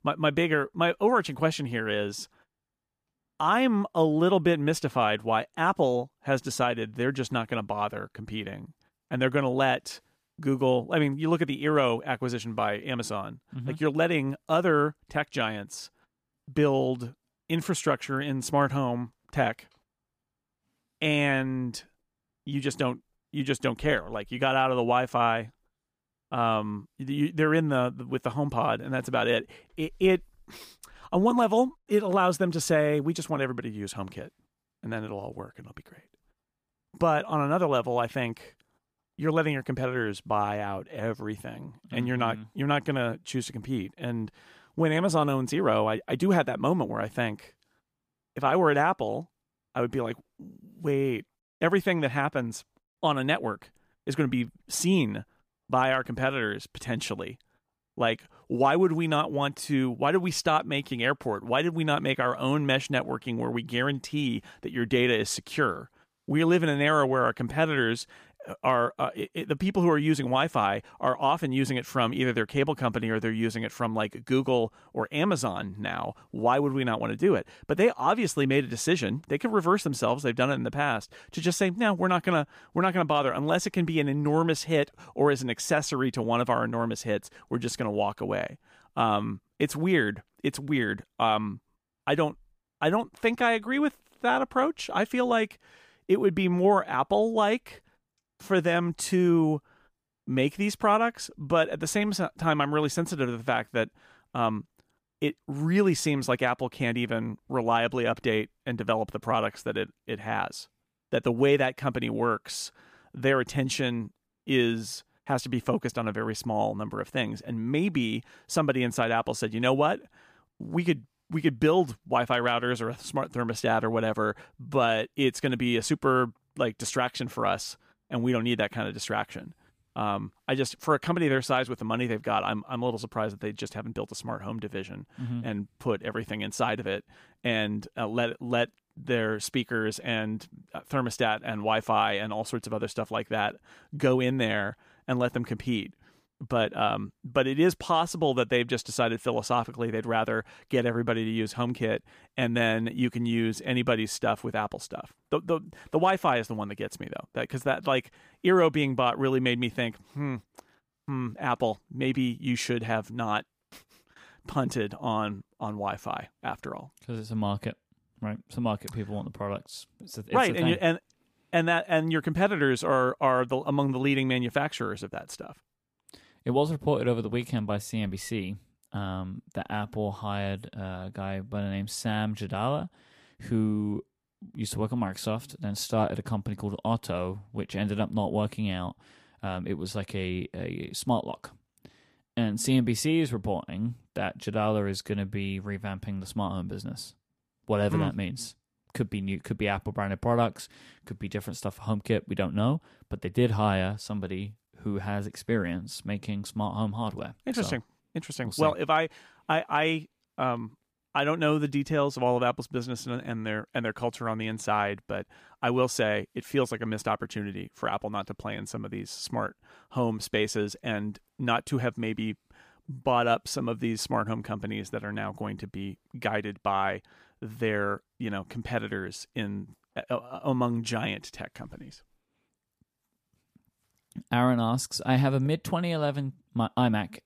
my, my bigger, my overarching question here is I'm a little bit mystified why Apple has decided they're just not going to bother competing and they're going to let Google. I mean, you look at the Eero acquisition by Amazon, mm-hmm. like, you're letting other tech giants build infrastructure in smart home tech and you just don't. You just don't care. Like you got out of the Wi-Fi. Um, you, they're in the, the with the HomePod, and that's about it. it. It, on one level, it allows them to say we just want everybody to use HomeKit, and then it'll all work and it'll be great. But on another level, I think you're letting your competitors buy out everything, and mm-hmm. you're not you're not going to choose to compete. And when Amazon owns zero, I, I do have that moment where I think if I were at Apple, I would be like, wait, everything that happens. On a network is going to be seen by our competitors potentially. Like, why would we not want to? Why did we stop making airport? Why did we not make our own mesh networking where we guarantee that your data is secure? We live in an era where our competitors. Are uh, it, it, the people who are using Wi-Fi are often using it from either their cable company or they're using it from like Google or Amazon now? Why would we not want to do it? But they obviously made a decision. They could reverse themselves. They've done it in the past to just say, no, we're not gonna, we're not gonna bother unless it can be an enormous hit or as an accessory to one of our enormous hits. We're just gonna walk away. Um, it's weird. It's weird. Um, I don't, I don't think I agree with that approach. I feel like it would be more Apple like for them to make these products, but at the same time, I'm really sensitive to the fact that um, it really seems like Apple can't even reliably update and develop the products that it, it has. That the way that company works, their attention is has to be focused on a very small number of things. And maybe somebody inside Apple said, you know what? we could, we could build Wi-Fi routers or a smart thermostat or whatever, but it's going to be a super like distraction for us. And we don't need that kind of distraction. Um, I just, for a company their size with the money they've got, I'm, I'm a little surprised that they just haven't built a smart home division mm-hmm. and put everything inside of it and uh, let, let their speakers and uh, thermostat and Wi Fi and all sorts of other stuff like that go in there and let them compete. But um, but it is possible that they've just decided philosophically they'd rather get everybody to use HomeKit, and then you can use anybody's stuff with Apple stuff. the the The Wi Fi is the one that gets me though, because that, that like Eero being bought really made me think, hmm, hmm Apple, maybe you should have not punted on on Wi Fi after all because it's a market, right? It's a market. People want the products. It's a, it's right, a thing. And, you, and and that and your competitors are are the among the leading manufacturers of that stuff. It was reported over the weekend by CNBC um, that Apple hired a guy by the name Sam Jadala, who used to work on Microsoft, then started a company called Otto, which ended up not working out. Um, it was like a, a smart lock. And CNBC is reporting that Jadala is going to be revamping the smart home business, whatever mm-hmm. that means. Could be new, could be Apple branded products, could be different stuff for HomeKit, we don't know. But they did hire somebody who has experience making smart home hardware interesting so, interesting we'll, well if i i i um, i don't know the details of all of apple's business and, and their and their culture on the inside but i will say it feels like a missed opportunity for apple not to play in some of these smart home spaces and not to have maybe bought up some of these smart home companies that are now going to be guided by their you know competitors in uh, among giant tech companies Aaron asks, "I have a mid twenty eleven iMac